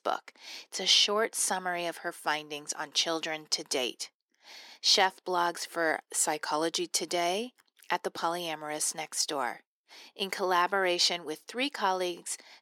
book. It's a short summary of her findings on children to date. Chef blogs for Psychology Today at the Polyamorous Next Door. In collaboration with three colleagues,